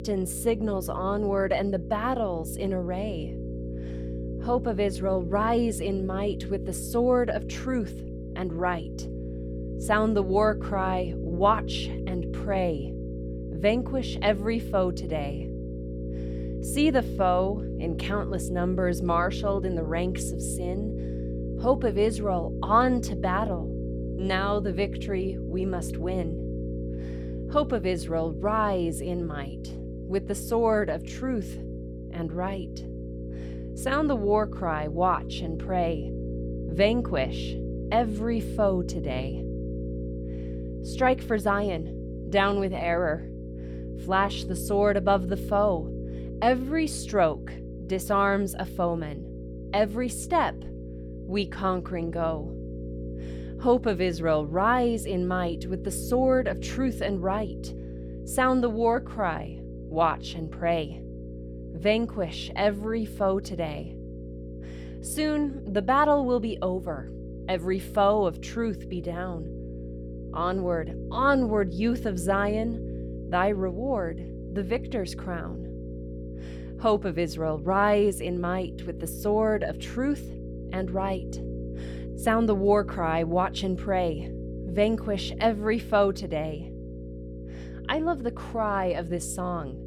signals onward and the battles in array. Hope of Israel, rise in might with the sword of truth and right. Sound the war cry, watch and pray. Vanquish every foe today. See the foe in countless numbers marshalled in the ranks of sin. Hope of Israel on to battle. Now the victory we must win. Hope of Israel rise in might with the sword of truth and right. Sound the war cry, watch and pray. Vanquish every foe today. Strike for Zion, down with error, flash the sword above the foe. Every stroke disarms a foeman, every step we conquering go. Hope of Israel, rise in might with the sword of truth and right. Sound the war cry, watch and pray. Vanquish every foe today. Soon the battle will be over, every foe of truth be down. Onward, onward, youth of Zion, thy reward, the victor's crown. Hope of Israel, rise in might with the sword of truth and right. Sound the war cry, watch and pray. Vanquish every foe today. I love the cry of this song.